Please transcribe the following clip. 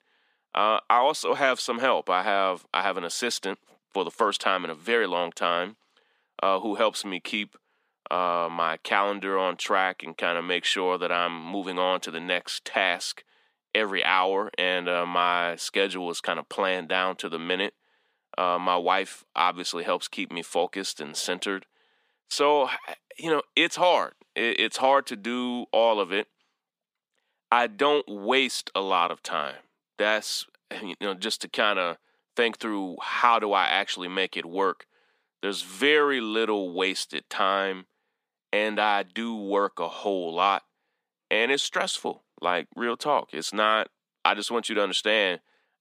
Uh, I also have some help. I have, I have an assistant for the first time in a very long time uh, who helps me keep uh, my calendar on track and kind of make sure that I'm moving on to the next task every hour. And uh, my schedule is kind of planned down to the minute. Uh, my wife obviously helps keep me focused and centered. So, you know, it's hard. It's hard to do all of it. I don't waste a lot of time that's you know just to kind of think through how do i actually make it work there's very little wasted time and i do work a whole lot and it's stressful like real talk it's not i just want you to understand